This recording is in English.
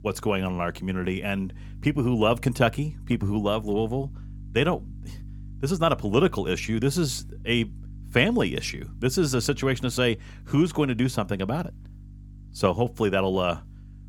what's going on in our community. And people who love Kentucky, people who love Louisville, they don't – this is not a political issue. This is a family issue. This is a situation to say who's going to do something about it. So hopefully that will uh,